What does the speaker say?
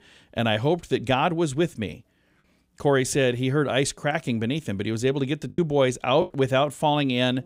and I hoped that God was with me. Corey said he heard ice cracking beneath him, but he was able to get the two boys out without falling in